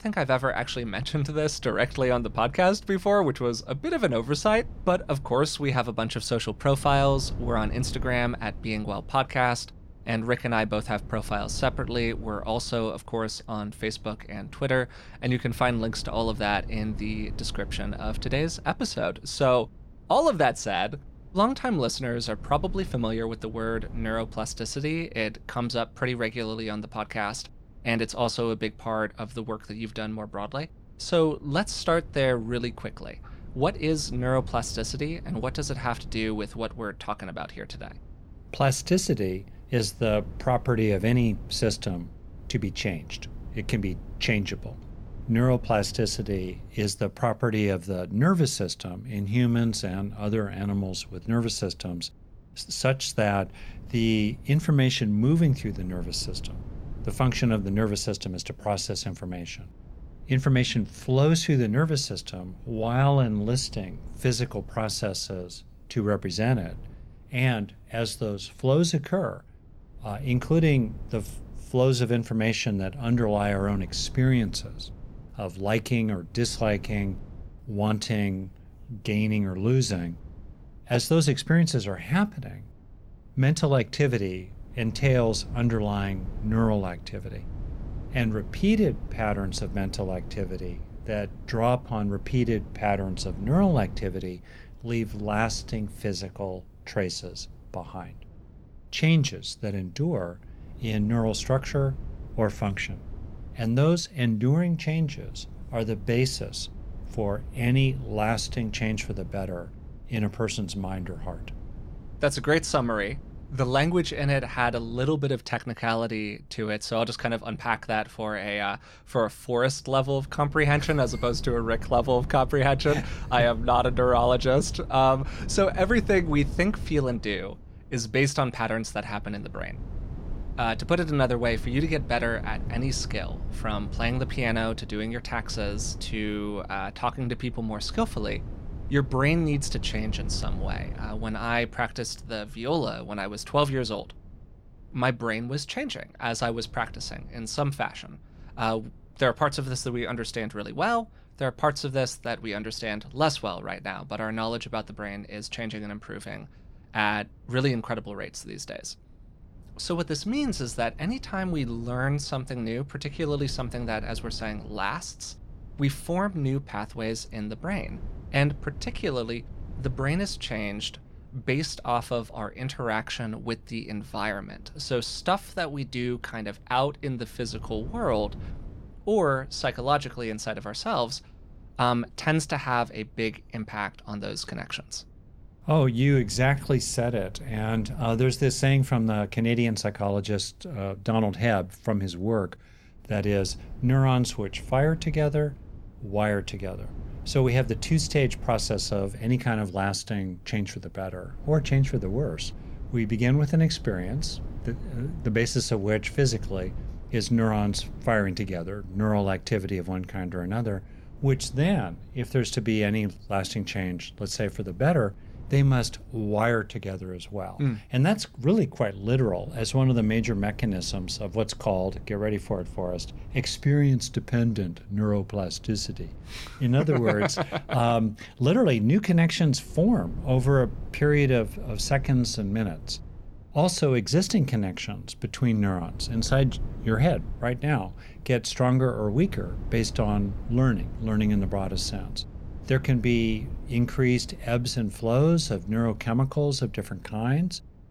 i've ever actually mentioned this directly on the podcast before which was a bit of an oversight but of course we have a bunch of social profiles we're on instagram at being well podcast and rick and i both have profiles separately we're also of course on facebook and twitter and you can find links to all of that in the description of today's episode so all of that said long time listeners are probably familiar with the word neuroplasticity it comes up pretty regularly on the podcast and it's also a big part of the work that you've done more broadly. So let's start there really quickly. What is neuroplasticity and what does it have to do with what we're talking about here today? Plasticity is the property of any system to be changed, it can be changeable. Neuroplasticity is the property of the nervous system in humans and other animals with nervous systems, such that the information moving through the nervous system. The function of the nervous system is to process information. Information flows through the nervous system while enlisting physical processes to represent it. And as those flows occur, uh, including the f- flows of information that underlie our own experiences of liking or disliking, wanting, gaining or losing, as those experiences are happening, mental activity. Entails underlying neural activity. And repeated patterns of mental activity that draw upon repeated patterns of neural activity leave lasting physical traces behind, changes that endure in neural structure or function. And those enduring changes are the basis for any lasting change for the better in a person's mind or heart. That's a great summary the language in it had a little bit of technicality to it so i'll just kind of unpack that for a uh, for a forest level of comprehension as opposed to a rick level of comprehension i am not a neurologist um, so everything we think feel and do is based on patterns that happen in the brain uh, to put it another way for you to get better at any skill from playing the piano to doing your taxes to uh, talking to people more skillfully your brain needs to change in some way. Uh, when I practiced the viola when I was 12 years old, my brain was changing as I was practicing in some fashion. Uh, there are parts of this that we understand really well. There are parts of this that we understand less well right now, but our knowledge about the brain is changing and improving at really incredible rates these days. So, what this means is that anytime we learn something new, particularly something that, as we're saying, lasts, we form new pathways in the brain. And particularly, the brain is changed based off of our interaction with the environment. So, stuff that we do kind of out in the physical world or psychologically inside of ourselves um, tends to have a big impact on those connections. Oh, you exactly said it. And uh, there's this saying from the Canadian psychologist uh, Donald Hebb from his work that is neurons which fire together, wire together. So, we have the two stage process of any kind of lasting change for the better or change for the worse. We begin with an experience, the, uh, the basis of which physically is neurons firing together, neural activity of one kind or another, which then, if there's to be any lasting change, let's say for the better, they must wire together as well. Mm. And that's really quite literal as one of the major mechanisms of what's called, get ready for it, Forrest, experience dependent neuroplasticity. In other words, um, literally, new connections form over a period of, of seconds and minutes. Also, existing connections between neurons inside your head right now get stronger or weaker based on learning, learning in the broadest sense. There can be increased ebbs and flows of neurochemicals of different kinds,